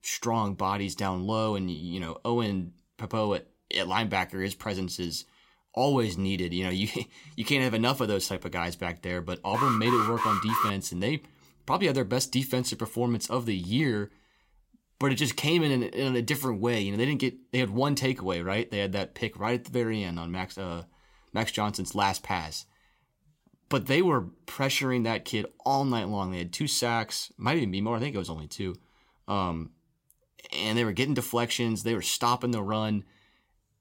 strong bodies down low. And, you know, Owen Papo at, at linebacker, his presence is always needed. You know, you, you can't have enough of those type of guys back there. But Auburn made it work on defense and they. Probably had their best defensive performance of the year, but it just came in, in in a different way. You know, they didn't get they had one takeaway, right? They had that pick right at the very end on Max, uh, Max Johnson's last pass. But they were pressuring that kid all night long. They had two sacks, might even be more. I think it was only two, um, and they were getting deflections. They were stopping the run,